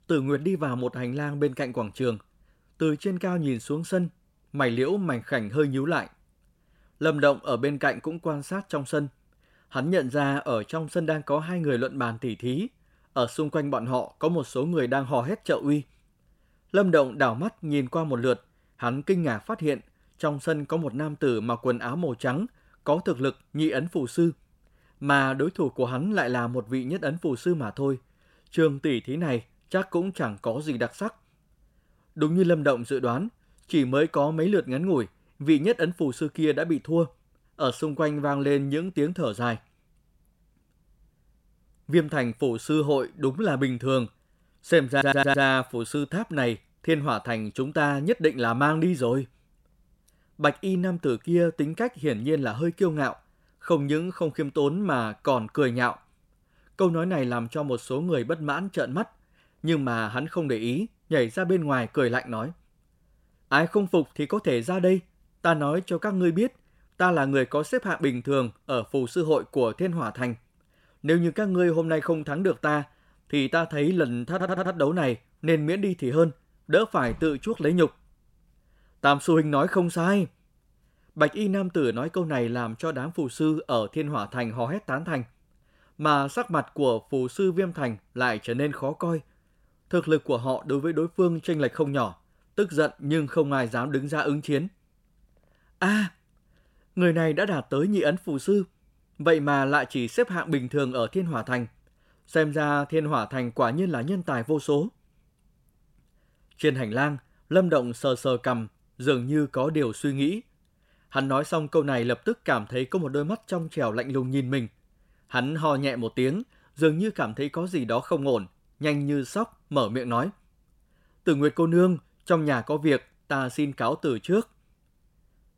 Tử Nguyệt đi vào một hành lang bên cạnh quảng trường, từ trên cao nhìn xuống sân, mày liễu mảnh khảnh hơi nhíu lại. Lâm Động ở bên cạnh cũng quan sát trong sân. Hắn nhận ra ở trong sân đang có hai người luận bàn tỉ thí, ở xung quanh bọn họ có một số người đang hò hét trợ uy. Lâm Động đảo mắt nhìn qua một lượt, hắn kinh ngạc phát hiện trong sân có một nam tử mặc quần áo màu trắng, có thực lực nhị ấn phù sư. Mà đối thủ của hắn lại là một vị nhất ấn phù sư mà thôi. Trường tỷ thế này chắc cũng chẳng có gì đặc sắc. Đúng như Lâm Động dự đoán, chỉ mới có mấy lượt ngắn ngủi, vị nhất ấn phù sư kia đã bị thua. Ở xung quanh vang lên những tiếng thở dài viêm thành phủ sư hội đúng là bình thường. Xem ra phủ sư tháp này, thiên hỏa thành chúng ta nhất định là mang đi rồi. Bạch y nam tử kia tính cách hiển nhiên là hơi kiêu ngạo, không những không khiêm tốn mà còn cười nhạo. Câu nói này làm cho một số người bất mãn trợn mắt, nhưng mà hắn không để ý, nhảy ra bên ngoài cười lạnh nói. Ai không phục thì có thể ra đây, ta nói cho các ngươi biết, ta là người có xếp hạng bình thường ở phù sư hội của thiên hỏa thành. Nếu như các ngươi hôm nay không thắng được ta, thì ta thấy lần thát đấu này nên miễn đi thì hơn, đỡ phải tự chuốc lấy nhục." Tam Xu Hình nói không sai. Bạch Y Nam Tử nói câu này làm cho đám phù sư ở Thiên Hỏa Thành hò hét tán thành, mà sắc mặt của phù sư Viêm Thành lại trở nên khó coi, thực lực của họ đối với đối phương tranh lệch không nhỏ, tức giận nhưng không ai dám đứng ra ứng chiến. "A, à, người này đã đạt tới nhị ấn phù sư." vậy mà lại chỉ xếp hạng bình thường ở Thiên Hỏa Thành. Xem ra Thiên Hỏa Thành quả nhiên là nhân tài vô số. Trên hành lang, Lâm Động sờ sờ cầm, dường như có điều suy nghĩ. Hắn nói xong câu này lập tức cảm thấy có một đôi mắt trong trẻo lạnh lùng nhìn mình. Hắn ho nhẹ một tiếng, dường như cảm thấy có gì đó không ổn, nhanh như sóc, mở miệng nói. Tử Nguyệt cô nương, trong nhà có việc, ta xin cáo từ trước.